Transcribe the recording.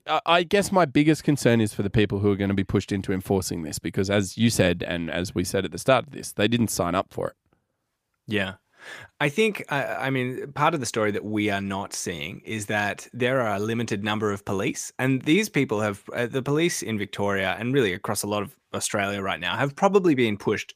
I guess my biggest concern is for the people who are going to be pushed into enforcing this because as you said and as we said at the start of this, they didn't sign up for it. Yeah. I think, I mean, part of the story that we are not seeing is that there are a limited number of police. And these people have, the police in Victoria and really across a lot of Australia right now, have probably been pushed